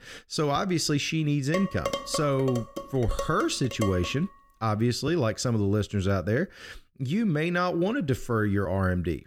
so obviously she needs income so for her situation obviously like some of the listeners out there you may not want to defer your rmd